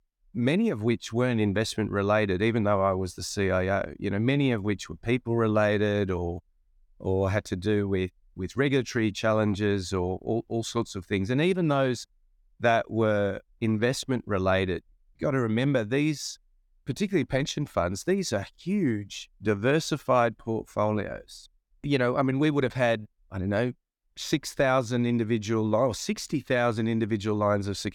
many of which weren't investment related, even though I was the CIO. You know, many of which were people related or or had to do with with regulatory challenges or, or all sorts of things, and even those that were investment related, you've got to remember, these, particularly pension funds, these are huge, diversified portfolios. You know I mean, we would have had I don't know, six thousand individual or sixty thousand individual lines of